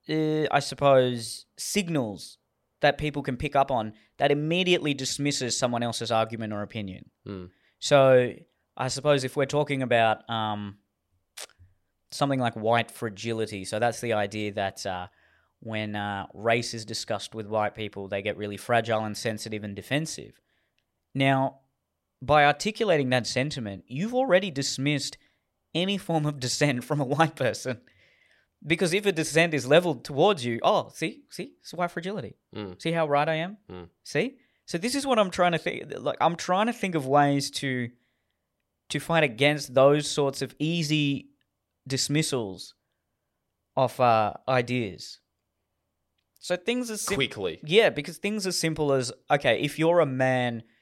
Uh, I suppose signals that people can pick up on that immediately dismisses someone else's argument or opinion. Mm. So, I suppose if we're talking about um, something like white fragility, so that's the idea that uh, when uh, race is discussed with white people, they get really fragile and sensitive and defensive. Now, by articulating that sentiment, you've already dismissed any form of dissent from a white person because if a dissent is leveled towards you oh see see so why fragility mm. see how right i am mm. see so this is what i'm trying to think like i'm trying to think of ways to to fight against those sorts of easy dismissals of uh, ideas so things are simp- Quickly. yeah because things are simple as okay if you're a man